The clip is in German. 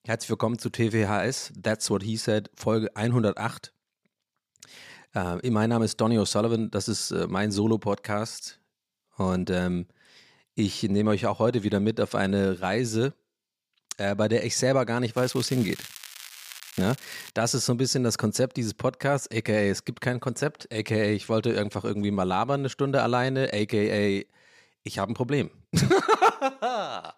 herzlich willkommen zu TVHS, That's What He Said, Folge 108. Ähm, mein Name ist Donny O'Sullivan, das ist äh, mein Solo-Podcast und ähm, ich nehme euch auch heute wieder mit auf eine Reise, äh, bei der ich selber gar nicht weiß, wo es hingeht. Ja, das ist so ein bisschen das Konzept dieses Podcasts, a.k.a. es gibt kein Konzept, a.k.a. ich wollte einfach irgendwie mal labern eine Stunde alleine, a.k.a. ich habe ein Problem.